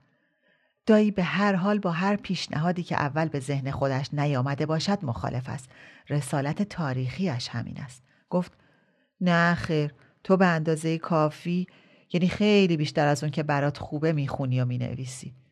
دایی به هر حال با هر پیشنهادی که اول به ذهن خودش نیامده باشد مخالف است. رسالت تاریخیش همین است. گفت نه خیر تو به اندازه کافی یعنی خیلی بیشتر از اون که برات خوبه میخونی و مینویسی.